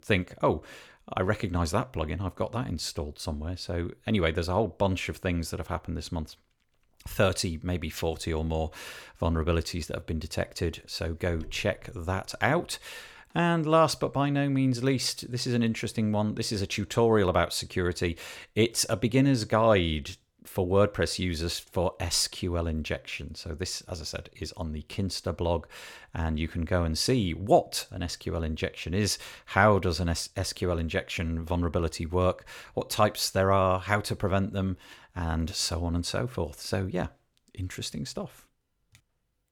think, oh, I recognize that plugin. I've got that installed somewhere. So, anyway, there's a whole bunch of things that have happened this month 30, maybe 40 or more vulnerabilities that have been detected. So, go check that out and last but by no means least this is an interesting one this is a tutorial about security it's a beginner's guide for wordpress users for sql injection so this as i said is on the kinster blog and you can go and see what an sql injection is how does an S- sql injection vulnerability work what types there are how to prevent them and so on and so forth so yeah interesting stuff